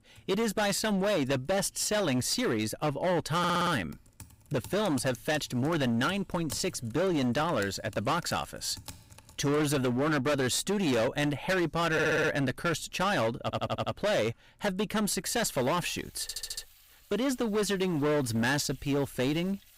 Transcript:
It is by some way the best selling series of all time. The films have fetched more than $9.6 billion at the box office. Tours of the Warner Brothers studio and Harry Potter and the Cursed Child, a play, have become successful offshoots. But is the Wizarding World's mass appeal fading?